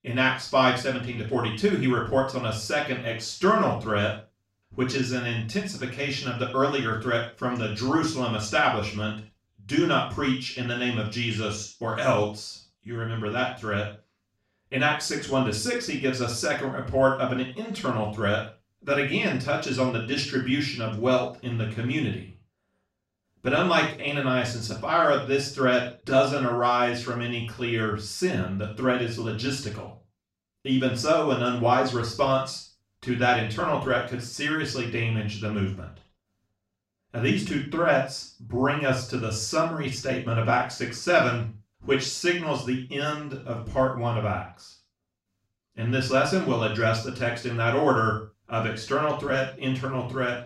in acts 5:17 42 he reports on a second external threat, which is an intensification of the earlier threat from the jerusalem establishment, "do not preach in the name of jesus or else." you remember that threat. in acts 6:1 6 1-6, he gives a second report of an internal threat that again touches on the distribution of wealth in the community. But unlike Ananias and Sapphira, this threat doesn't arise from any clear sin. The threat is logistical. Even so, an unwise response to that internal threat could seriously damage the movement. Now, these two threats bring us to the summary statement of Acts 6-7, which signals the end of Part 1 of Acts. In this lesson, we'll address the text in that order of external threat, internal threat,